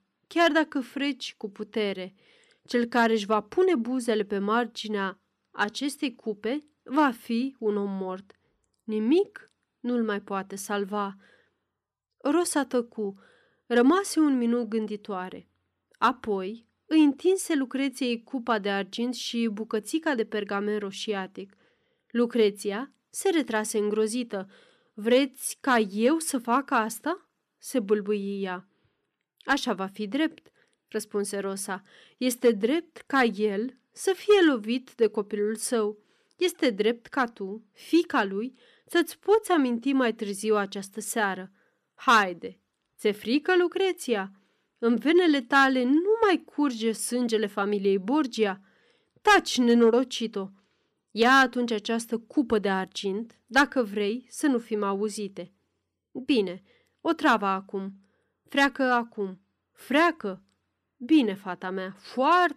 Chiar dacă freci cu putere, cel care își va pune buzele pe marginea acestei cupe va fi un om mort. Nimic nu-l mai poate salva. Rosa tăcu Rămase un minut gânditoare. Apoi, îi întinse Lucreției cupa de argint și bucățica de pergament roșiatic. Lucreția se retrase îngrozită. Vreți ca eu să fac asta?" se bâlbâie ea. Așa va fi drept," răspunse Rosa. Este drept ca el să fie lovit de copilul său. Este drept ca tu, fica lui, să-ți poți aminti mai târziu această seară. Haide!" Se frică Lucreția. În venele tale nu mai curge sângele familiei Borgia. Taci, nenorocito. Ia atunci această cupă de argint, dacă vrei să nu fim auzite. Bine. o Otreava acum. Freacă acum. Freacă. Bine, fata mea.